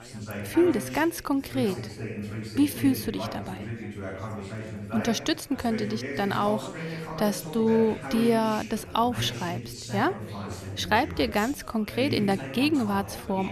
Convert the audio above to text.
Fühl das ganz konkret. Wie fühlst du dich dabei? Unterstützen könnte dich dann auch, dass du dir das aufschreibst. Ja? Schreib dir ganz konkret in der Gegenwartsform